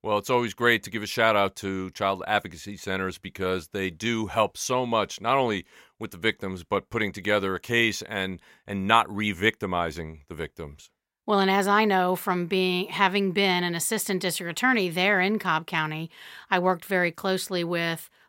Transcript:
Well, it's always great to give a shout out to child advocacy centers because they do help so much, not only with the victims but putting together a case and and not re-victimizing the victims well and as i know from being having been an assistant district attorney there in cobb county i worked very closely with